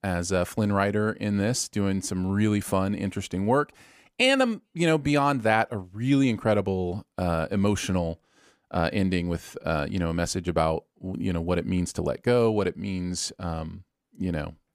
as a flynn writer in this doing some really fun interesting work and you know, beyond that, a really incredible uh, emotional uh, ending with uh, you know a message about you know what it means to let go, what it means um, you know